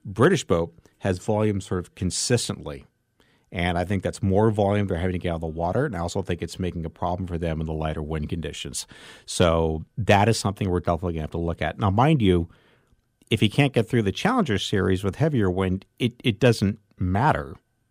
British boat has volume sort of consistently. And I think that's more volume they're having to get out of the water, and I also think it's making a problem for them in the lighter wind conditions, so that is something we're definitely going to have to look at now mind you, if you can't get through the Challenger series with heavier wind it it doesn't matter